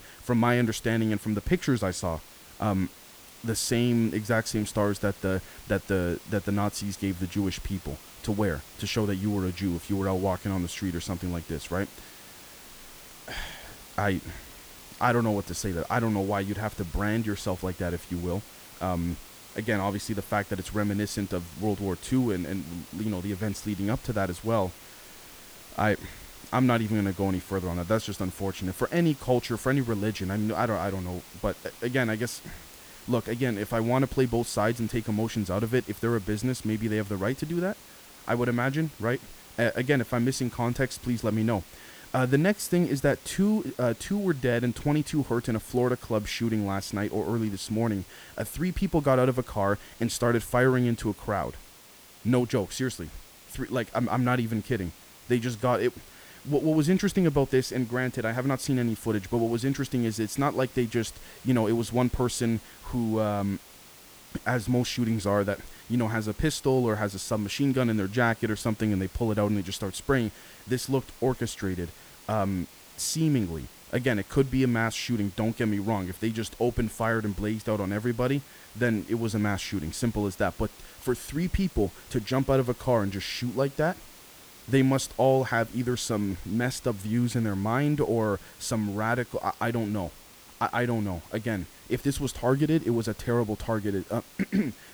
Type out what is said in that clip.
from my understanding and from the pictures I saw, um, the same exact same stars that the, that the, that the Nazis gave the Jewish people to wear to show that you were a Jew. If you were out walking on the street or something like this, right. I, I don't know what to say to that. I don't know why you'd have to brand yourself like that if you will. Um, again obviously the fact that it's reminiscent of world war ii and, and you know the events leading up to that as well i i'm not even going to go any further on that that's just unfortunate for any culture for any religion i mean i don't i don't know but again i guess look again if i want to play both sides and take emotions out of it if they're a business maybe they have the right to do that i would imagine right uh, again if i'm missing context please let me know uh, the next thing is that two, uh, two were dead and 22 hurt in a florida club shooting last night or early this morning uh, three people got out of a car and started firing into a crowd no joke seriously three like i'm, I'm not even kidding they just got it. What was interesting about this, and granted, I have not seen any footage, but what was interesting is it's not like they just, you know, it was one person who, um, as most shootings are, that you know has a pistol or has a submachine gun in their jacket or something, and they pull it out and they just start spraying. This looked orchestrated, um, seemingly. Again, it could be a mass shooting. Don't get me wrong. If they just open fired and blazed out on everybody, then it was a mass shooting. Simple as that. But for three people to jump out of a car and just shoot like that. They must all have either some messed up views in their mind or some radical. I, I don't know. I, I don't know. Again, if this was targeted, it was a terrible targeted uh,